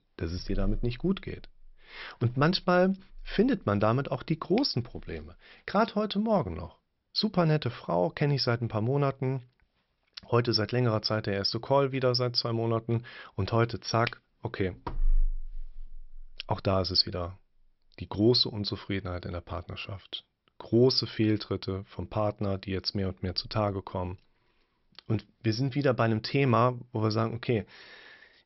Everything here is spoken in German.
dass es dir damit nicht gut geht. Und manchmal... Findet man damit auch die großen Probleme? Gerade heute Morgen noch. Super nette Frau, kenne ich seit ein paar Monaten. Heute seit längerer Zeit der erste Call wieder seit zwei Monaten. Und heute, zack, okay. Auch da ist es wieder die große Unzufriedenheit in der Partnerschaft. Große Fehltritte vom Partner, die jetzt mehr und mehr zutage kommen. Und wir sind wieder bei einem Thema, wo wir sagen: Okay,